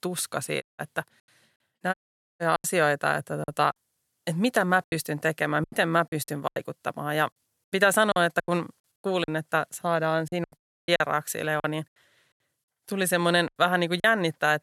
tuska siitä, että Nämä on isoja asioita, että tota, et mitä mä pystyn tekemään, miten mä pystyn vaikuttamaan. Ja pitää sanoa, että kun kuulin, että saadaan sinut vieraaksi, Leo, niin tuli semmoinen vähän niin jännittää,